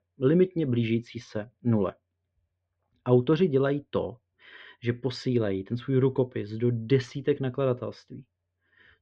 limitně blížící se nule. Autoři dělají to, že posílají ten svůj rukopis do desítek nakladatelství.